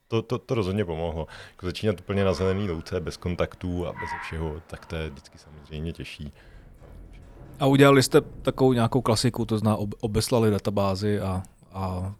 to, to rozhodně pomohlo. Jako začínat úplně na zelený louce bez kontaktů a bez všeho, tak to je vždycky samozřejmě těžší. No, že... A udělali jste takovou nějakou klasiku, to zná ob- obeslali databázy a, a...